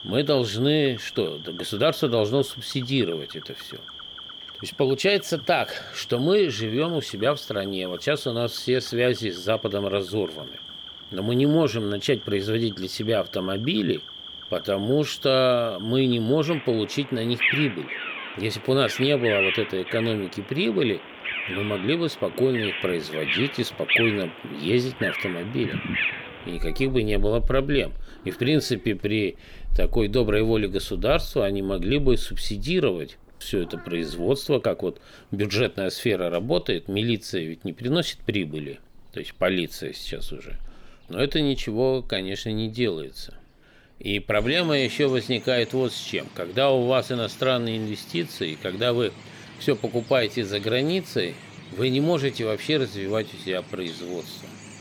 мы должны... Что? Государство должно субсидировать это все. То есть получается так, что мы живем у себя в стране. Вот сейчас у нас все связи с Западом разорваны. Но мы не можем начать производить для себя автомобили потому что мы не можем получить на них прибыль. Если бы у нас не было вот этой экономики прибыли, мы могли бы спокойно их производить и спокойно ездить на автомобилях. И никаких бы не было проблем. И, в принципе, при такой доброй воле государства они могли бы субсидировать все это производство, как вот бюджетная сфера работает. Милиция ведь не приносит прибыли. То есть полиция сейчас уже. Но это ничего, конечно, не делается. И проблема еще возникает вот с чем. Когда у вас иностранные инвестиции, когда вы все покупаете за границей, вы не можете вообще развивать у себя производство.